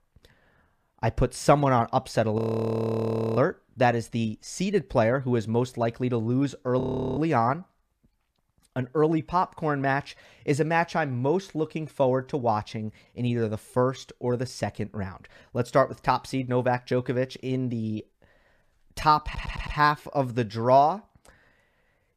I put someone on upset alert. That is the seeded player who is most likely to lose early on. An early popcorn match is a match I'm most looking forward to watching in either the first or the second round. Let's start with top seed Novak Djokovic in the top half of the draw.